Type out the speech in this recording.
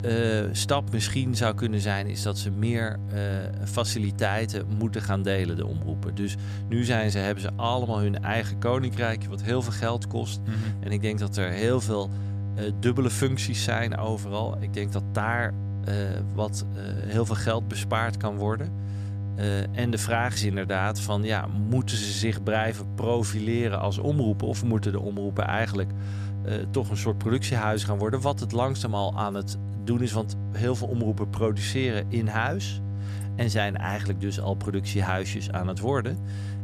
uh, stap misschien zou kunnen zijn, is dat ze meer uh, faciliteiten moeten gaan delen, de omroepen. Dus nu zijn ze hebben ze allemaal hun eigen Koninkrijkje, wat heel veel geld kost. Mm-hmm. En ik denk dat er heel veel uh, dubbele functies zijn overal. Ik denk dat daar uh, wat uh, heel veel geld bespaard kan worden. Uh, en de vraag is inderdaad van ja, moeten ze zich blijven profileren als omroepen? Of moeten de omroepen eigenlijk. Uh, toch een soort productiehuis gaan worden. Wat het langzaam al aan het doen is, want heel veel omroepen produceren in huis en zijn eigenlijk dus al productiehuisjes aan het worden. Uh,